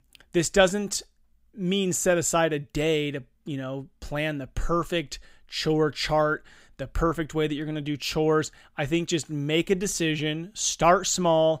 this doesn't mean set aside a day to you know plan the perfect chore chart the perfect way that you're going to do chores i think just make a decision start small